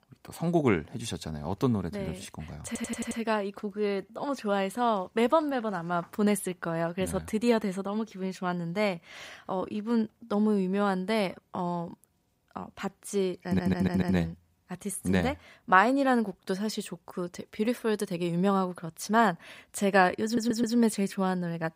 선곡을 해주셨잖아요. 어떤 노래 네. 들려주실 건가요? 제가 이 곡을 너무 좋아해서 매번 매번 아마 보냈을 거예요. 그래서 네. 드디어 돼서 너무 기분이 좋았는데 어 이분 너무 유명한데 어어 바츠라는 네. 아티스트인데 마인이라는 네. 곡도 사실 좋고 뷰티풀도 되게 유명하고 그렇지만 제가 요즘에 제일 좋아하는 노래가